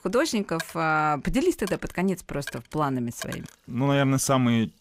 поделись тогда под конец просто планами своими. Ну, наверное, самые